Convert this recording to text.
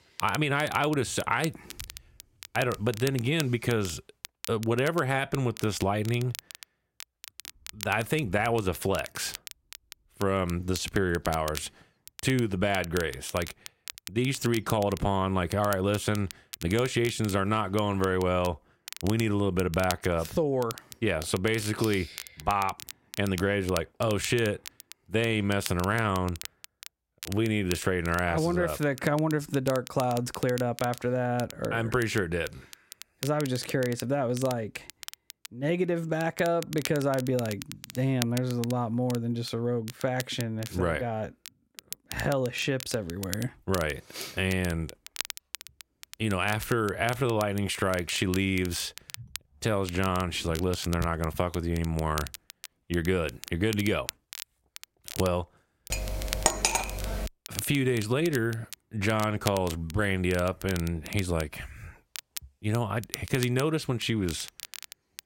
I mean, I, I would have I I don't but then again because whatever happened with this lightning I think that was a flex from the superior powers to the bad grace. Like these three called upon, like, all right, listen, negotiations are not going very well. We need a little bit of backup. Thor. Yeah. So basically, Bop and the Graves are like, oh shit, they ain't messing around. We need to straighten our ass. I wonder up. if the I wonder if the dark clouds cleared up after that. Or... I'm pretty sure it did. Because I was just curious if that was like negative backup. Because I'd be like, damn, there's a lot more than just a rogue faction. If they right. got hell of ships everywhere. Right. And you know, after after the lightning strike, she leaves tells John, she's like, "Listen, they're not going to fuck with you anymore. You're good. You're good to go." Well, a few days later, John calls Brandy up and he's like, "You know, I cuz he noticed when she was